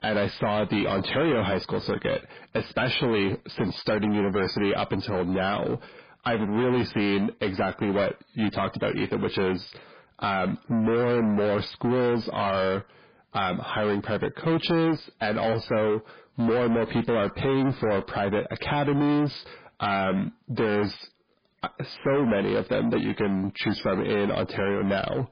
and I saw the Ontario High School Circuit, especially since starting university up until now, I've really seen exactly what you talked about, Ethan, which is. Um, more and more schools are um, hiring private coaches, and also more and more people are paying for private academies. Um, there's so many of them that you can choose from in Ontario now.